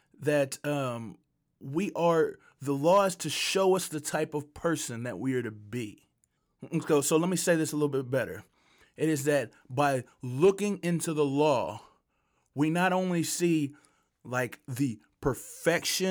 that um, we are the law is to show us the type of person that we are to be so, so let me say this a little bit better it is that by looking into the law we not only see like the